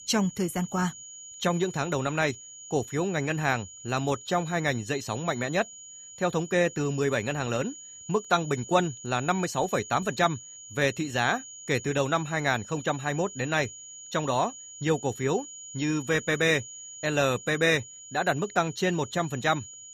trong thời gian qua. Trong những tháng đầu năm nay, cổ phiếu ngành ngân hàng là một trong hai ngành dậy sóng mạnh mẽ nhất. Theo thống kê từ 17 ngân hàng lớn, mức tăng bình quân là 56,8% về thị giá kể từ đầu năm 2021 đến nay. Trong đó, nhiều cổ phiếu như VPB, LPB đã đạt mức tăng trên